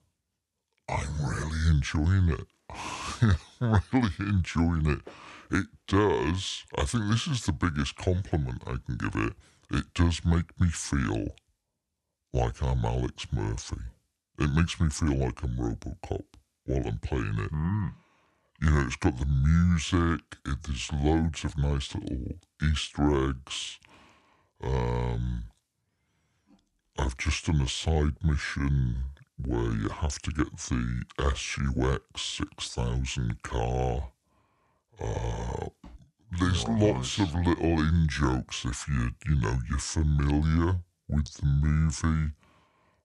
I'm really enjoying it. I'm really enjoying it. It does, I think this is the biggest compliment I can give it. It does make me feel like I'm Alex Murphy. It makes me feel like I'm Robocop while I'm playing it. Mm. You know, it's got the music, it, there's loads of nice little Easter eggs. Um, I've just done a side mission where you have to get the SUX 6000 car. Uh, there's oh, lots nice. of little in jokes if you, you know, you're familiar with the movie. Uh,